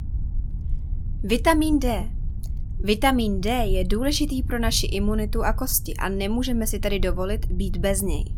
Vitamin D. Vitamin D je důležitý pro naši imunitu a kosti a nemůžeme si tady dovolit být bez něj.